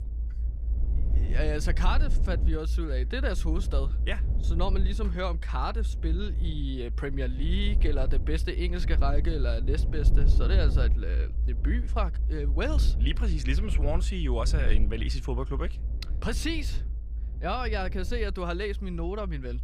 Ja, så altså Cardiff fandt vi også ud af. Det er deres hovedstad. Ja. Så når man ligesom hører om Cardiff spille i Premier League, eller det bedste engelske række, eller næstbedste, så er det altså et, et by fra uh, Wales. Lige præcis. Ligesom Swansea jo også er en valisisk fodboldklub, ikke? Præcis. Ja, jeg kan se, at du har læst mine noter, min ven.